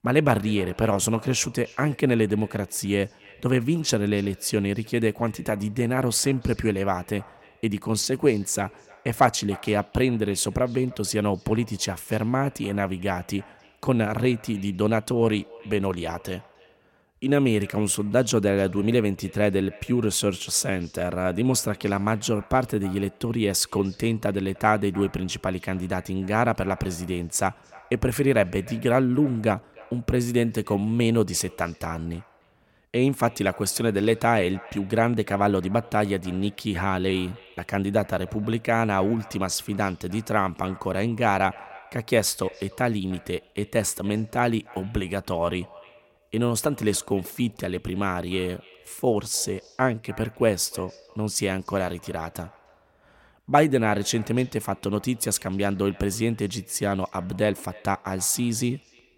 Ma le barriere però sono cresciute anche nelle democrazie dove vincere le elezioni richiede quantità di denaro sempre più elevate e di conseguenza è facile che a prendere il sopravvento siano politici affermati e navigati con reti di donatori ben oliate. In America, un sondaggio del 2023 del Pew Research Center dimostra che la maggior parte degli elettori è scontenta dell'età dei due principali candidati in gara per la presidenza e preferirebbe di gran lunga un presidente con meno di 70 anni. E infatti, la questione dell'età è il più grande cavallo di battaglia di Nikki Haley, la candidata repubblicana ultima sfidante di Trump ancora in gara che ha chiesto età limite e test mentali obbligatori. E nonostante le sconfitte alle primarie, forse anche per questo non si è ancora ritirata. Biden ha recentemente fatto notizia scambiando il presidente egiziano Abdel Fattah al-Sisi,